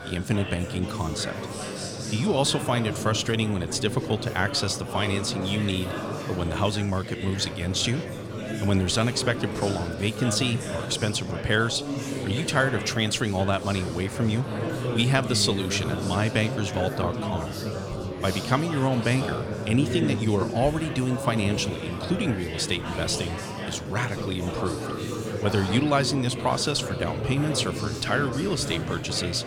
the infinite banking concept. Do you also find it frustrating when it's difficult to access the financing you need or when the housing market moves against you? And when there's unexpected prolonged vacancy or expensive repairs, are you tired of transferring all that money away from you? We have the solution at mybankersvault.com. By becoming your own banker, anything that you are already doing financially, including real estate investing, is radically improved. Whether utilizing this process for down payments or for entire real estate purchases,